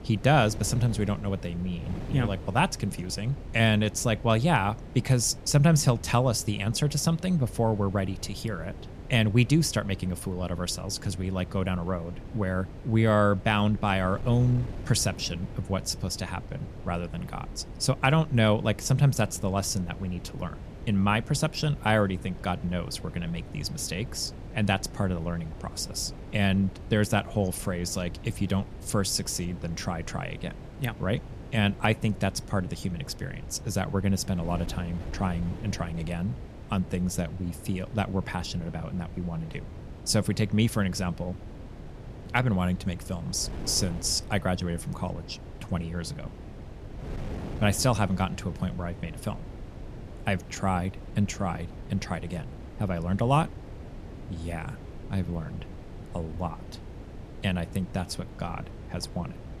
He does, but sometimes we don't know what they mean. And yeah. you're like, well, that's confusing. And it's like, well, yeah, because sometimes He'll tell us the answer to something before we're ready to hear it. And we do start making a fool out of ourselves because we like go down a road where we are bound by our own perception of what's supposed to happen rather than God's. So I don't know. Like sometimes that's the lesson that we need to learn. In my perception, I already think God knows we're going to make these mistakes. And that's part of the learning process. And there's that whole phrase like, if you don't first succeed, then try, try again. Yeah. Right. And I think that's part of the human experience is that we're going to spend a lot of time trying and trying again on things that we feel that we're passionate about and that we want to do so if we take me for an example i've been wanting to make films since i graduated from college 20 years ago but i still haven't gotten to a point where i've made a film i've tried and tried and tried again have i learned a lot yeah i've learned a lot and i think that's what god has wanted